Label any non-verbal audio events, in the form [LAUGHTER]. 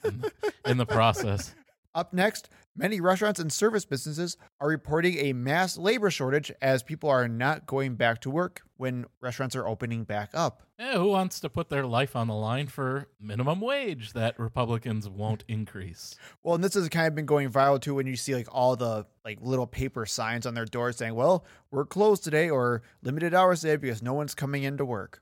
in the, [LAUGHS] in the process. [LAUGHS] up next many restaurants and service businesses are reporting a mass labor shortage as people are not going back to work when restaurants are opening back up. Yeah, who wants to put their life on the line for minimum wage that republicans won't [LAUGHS] increase well and this has kind of been going viral too when you see like all the like little paper signs on their doors saying well we're closed today or limited hours today because no one's coming in to work